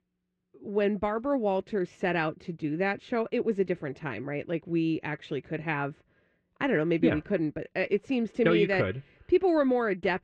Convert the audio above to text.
when barbara walters set out to do that show it was a different time right like we actually could have i don't know maybe yeah. we couldn't but it seems to no, me you that could. People were more